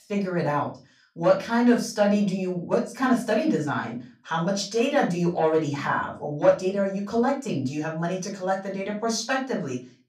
figure it out. What kind of study do you what's kind of study design? How much data do you already have? Or what data are you collecting? Do you have money to collect the data prospectively?